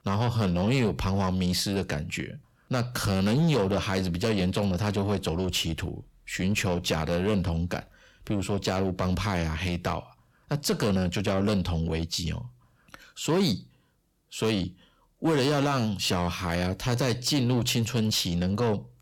然后很容易有彷徨、迷失的感觉。那可能有的孩子比较严重的，他就会走入歧途，寻求假的认同感，比如说加入帮派啊、黑道啊。那这个呢，就叫认同危机哦。所以，所以为了要让小孩啊，他在进入青春期能够